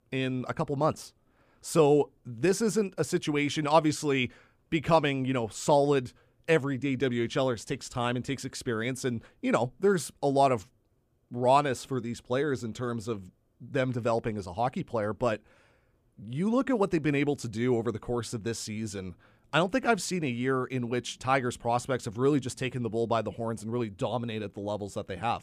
in a couple months. So this isn't a situation, obviously, becoming, you know, solid everyday WHLers takes time and takes experience. And, you know, there's a lot of rawness for these players in terms of them developing as a hockey player. But, you look at what they've been able to do over the course of this season i don't think i've seen a year in which tigers prospects have really just taken the bull by the horns and really dominated the levels that they